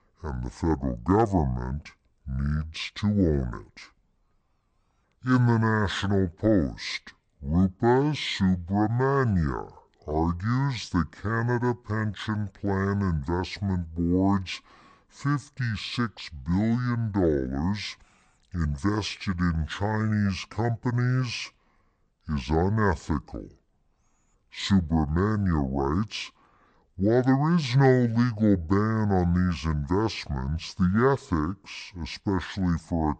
and the federal government needs to own it. In the National Post, Rupa Subramanya argues the Canada Pension Plan Investment Board's $56 billion invested in Chinese companies is unethical. Subramania writes while there is no legal ban on these investments the ethics especially for a